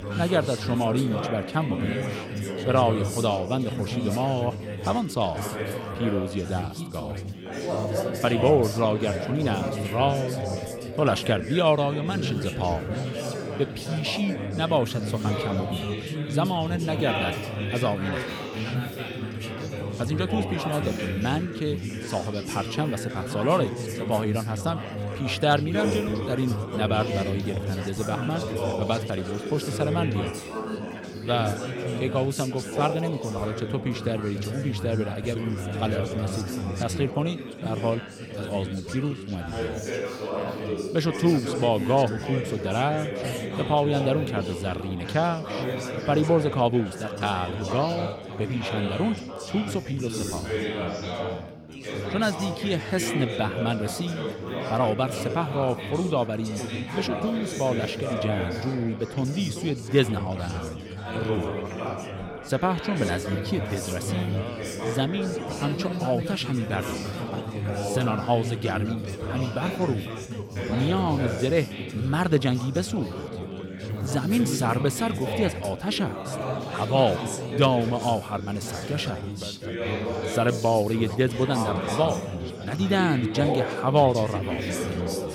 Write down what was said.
نگردد شما بر کم و بیش برای خداوند خورشید ماه توان ساخت پیروزی و دستگاه فریبرز را گرد چونین است رای تو لشکر بیارای و منشین ز پای به پیشی نباشد سخن کم و بیش زمانه نگردد از آین خیش پس اینجا توس پیشنهاد داد که من که صاحب پرچم و سپه سالار سپاه ایران هستم پیشتر میرم جلو در این نبرد برای گرفتن دز بهمن و بعد فریبرس پشت سر من بیاد و کیکاووس هم گفت فرقی نمیکنه حالا چه تو پیشتر بری چه اون پیشتر بره اگر اون قلعه رو تونستید تسخیر کنید به حال از آزمون پیروز اومدید بیرون بشو توس با گاه و کوس و درفش به پایان درون کرده زرین کفش فری برز کاووس در قلب گاه به پیشان درون توس و پیل و سپاه چون از دیکی حسن بهمن رسید برابر سپه را فرود آورید بشو توس با لشکری جنگ جوی به تندی سوی دز نهادند روی سپه چون به نزدیکی دز رسید زمین همچه آتش همی بردمید سنان هاز گرمی همی برفروخت میان زره مرد جنگی بسوخت زمین سر به سر گفتی از آتش است هوا دام آهرمن سرکش است سر باره دز بودن در هوا ندیدند جنگ هوا را روا